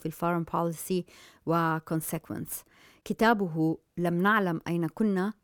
الفورم بوليسي وكونسيكونس. كتابه لم نعلم اين كنا